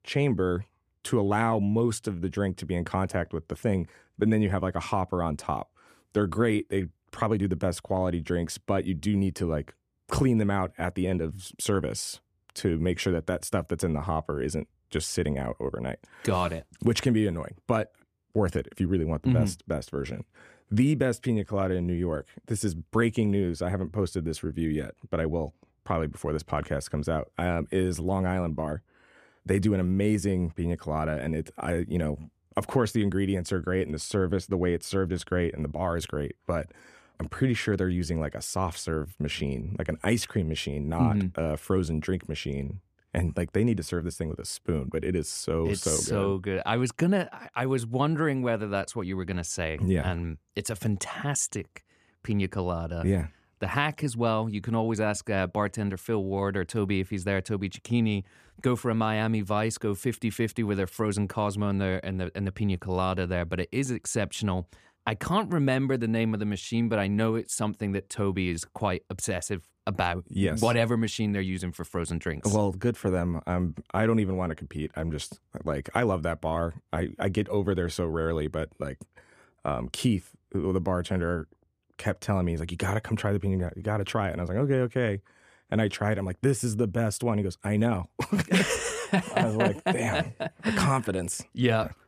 chamber to allow most of the drink to be in contact with the thing but then you have like a hopper on top they're great they probably do the best quality drinks but you do need to like clean them out at the end of service to make sure that that stuff that's in the hopper isn't just sitting out overnight got it which can be annoying but worth it if you really want the mm-hmm. best best version the best pina colada in new york this is breaking news i haven't posted this review yet but i will probably before this podcast comes out um, is long island bar they do an amazing pina colada and it I, you know of course the ingredients are great and the service the way it's served is great and the bar is great but i'm pretty sure they're using like a soft serve machine like an ice cream machine not mm-hmm. a frozen drink machine and like they need to serve this thing with a spoon, but it is so, it's so good. It is so good. I was gonna, I, I was wondering whether that's what you were gonna say. Yeah. And it's a fantastic pina colada. Yeah. The hack as well. You can always ask uh, bartender Phil Ward or Toby if he's there, Toby Cicchini, go for a Miami Vice, go 50 50 with their frozen Cosmo and in in the, in the pina colada there. But it is exceptional i can't remember the name of the machine but i know it's something that toby is quite obsessive about yes. whatever machine they're using for frozen drinks well good for them I'm, i don't even want to compete i'm just like i love that bar i, I get over there so rarely but like um, keith who, the bartender kept telling me he's like you gotta come try the opinion you, you gotta try it and i was like okay okay and i tried i'm like this is the best one he goes i know i was like damn the confidence yeah, yeah.